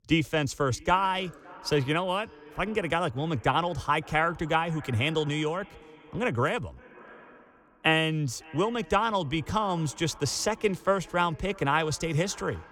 defense first guy, says, you know what? If I can get a guy like Will McDonald, high character guy who can handle New York, I'm going to grab him. And Will McDonald becomes just the second first round pick in Iowa State history.